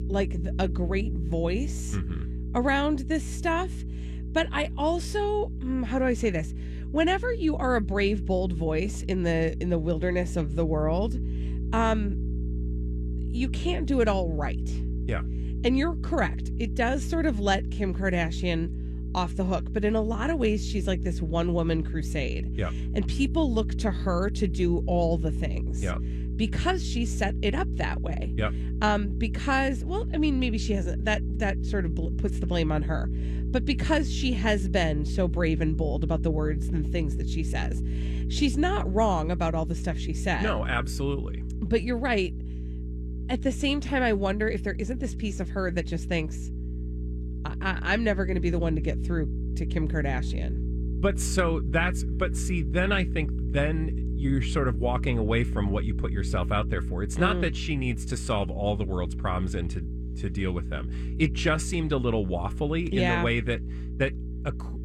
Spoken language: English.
like a great voice mm-hmm. around this stuff, but I also how do I say this? Whenever you are a brave, bold voice in the in the wilderness of the world, um you can't do it all right. Yeah, and you're correct. It does sort of let Kim Kardashian. Off the hook, but in a lot of ways, she's like this one woman crusade, Yeah. and people look to her to do all the things, yep. because she set it up that way. Yeah. Um. Because, well, I mean, maybe she hasn't. That that sort of bl- puts the blame on her, but because she has been so brave and bold about the words and things that she says, she's not wrong about all the stuff she said. No, absolutely. But you're right. At the same time, I wonder if there isn't this piece of her that just thinks. I, i'm never going to be the one to get through to kim kardashian but so that's but see then i think then you're sort of walking away from what you put yourself out there for it's not mm. that she needs to solve all the world's problems and to, to deal with them it just seemed a little waffly in yeah. the way that that,